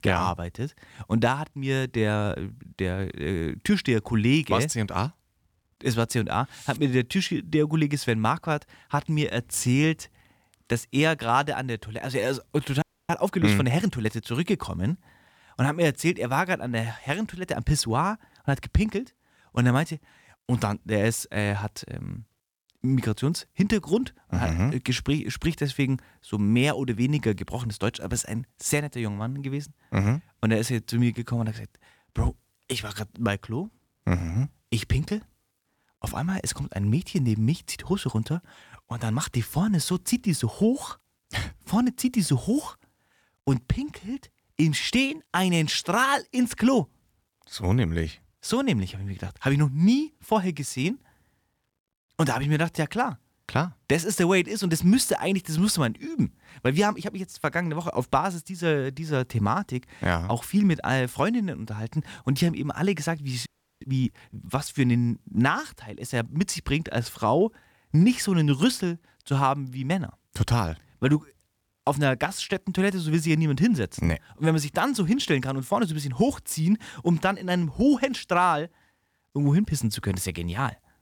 gearbeitet. Ja. Und da hat mir der Türsteherkollege. Was, A? Es war C&A, hat mir der Tisch der Kollege Sven Marquardt hat mir erzählt, dass er gerade an der Toilette, also er ist total aufgelöst mhm. von der Herrentoilette zurückgekommen und hat mir erzählt, er war gerade an der Herrentoilette am Pissoir und hat gepinkelt und er meinte und dann der ist, er hat ähm, Migrationshintergrund, mhm. äh, spricht sprich deswegen so mehr oder weniger gebrochenes Deutsch, aber ist ein sehr netter junger Mann gewesen. Mhm. Und er ist hier zu mir gekommen und hat gesagt, Bro, ich war gerade bei Klo. Mhm. Ich pinkel. Auf einmal, es kommt ein Mädchen neben mich, zieht Hose runter und dann macht die vorne so, zieht die so hoch, vorne zieht die so hoch und pinkelt im Stehen einen Strahl ins Klo. So nämlich. So nämlich habe ich mir gedacht, habe ich noch nie vorher gesehen. Und da habe ich mir gedacht, ja klar. Klar. Das ist der Way It Is und das müsste eigentlich, das müsste man üben. Weil wir haben, ich habe mich jetzt vergangene Woche auf Basis dieser, dieser Thematik ja. auch viel mit Freundinnen unterhalten und die haben eben alle gesagt, wie, wie, was für einen Nachteil es ja mit sich bringt, als Frau nicht so einen Rüssel zu haben wie Männer. Total. Weil du auf einer gaststätten so will sie ja niemand hinsetzen. Nee. Und wenn man sich dann so hinstellen kann und vorne so ein bisschen hochziehen, um dann in einem hohen Strahl irgendwo hinpissen zu können, das ist ja genial.